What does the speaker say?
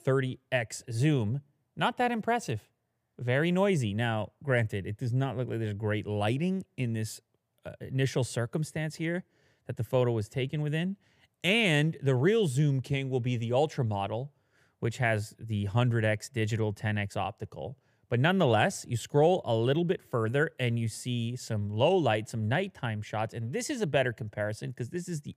thirty x zoom not that impressive very noisy now granted it does not look like there's great lighting in this. Initial circumstance here that the photo was taken within. And the real Zoom King will be the Ultra model, which has the 100x digital, 10x optical. But nonetheless, you scroll a little bit further and you see some low light, some nighttime shots. And this is a better comparison because this is the